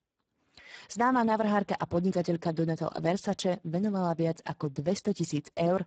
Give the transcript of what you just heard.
Známa navrhárka a podnikateľka Donatella Versace venovala viac ako 200 tisíc eur,